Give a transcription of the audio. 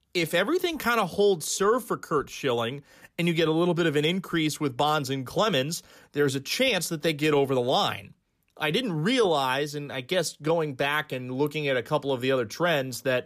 if everything kind of holds serve for Kurt Schilling and you get a little bit of an increase with Bonds and Clemens, there's a chance that they get over the line. I didn't realize, and I guess going back and looking at a couple of the other trends, that